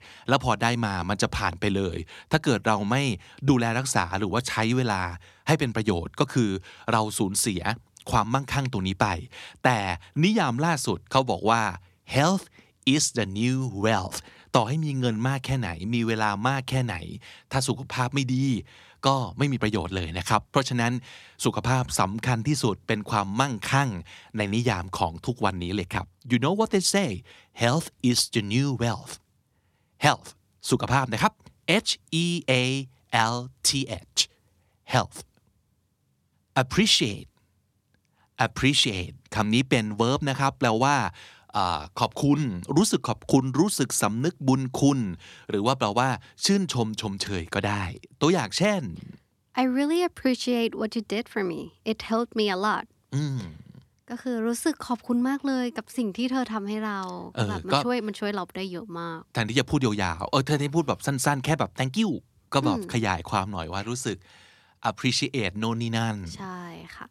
ด้แล้วพอได้มามันจะผ่านไปเลยถ้าเกิดเราไม่ดูแลรักษาหรือว่าใช้เวลาให้เป็นประโยชน์ก็คือเราสูญเสียความมั่งคั่งตรงนี้ไปแต่นิยามล่าสุดเขาบอกว่า health is the new wealth ต่อให้มีเงินมากแค่ไหนมีเวลามากแค่ไหนถ้าสุขภาพไม่ดีก็ไม่มีประโยชน์เลยนะครับเพราะฉะนั้นสุขภาพสำคัญที่สุดเป็นความมั่งคั่งในนิยามของทุกวันนี้เลยครับ You know what they say health is the new wealth health สุขภาพนะครับ H E A L T H health appreciate appreciate คำนี้เป็น verb นะครับแปลว่าขอบคุณรู้สึกขอบคุณรู้สึกสำนึกบุญคุณหรือว่าแปลว่าชื่นชมชมเชยก็ได้ตัวอย่างเช่น I really appreciate what you did for me it helped me a lot ก็ค anyway> <sharp�> ือรู้สึกขอบคุณมากเลยกับสิ่งที่เธอทําให้เราแบบมันช่วยมันช่วยเราได้เยอะมากแทนที่จะพูดยาวๆเออแทนี่พูดแบบสั้นๆแค่แบบ thank you ก็แบบขยายความหน่อยว่ารู้สึก appreciate นนนนใช่ค